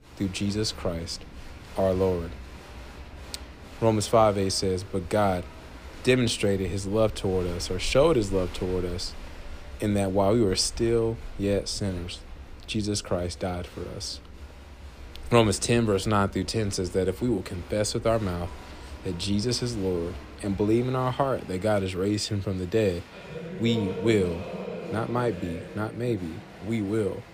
through jesus christ our lord romans 5.8 says but god demonstrated his love toward us or showed his love toward us in that while we were still yet sinners jesus christ died for us Romans ten verse nine through ten says that if we will confess with our mouth that Jesus is Lord and believe in our heart that God has raised Him from the dead, we will, not might be, not maybe, we will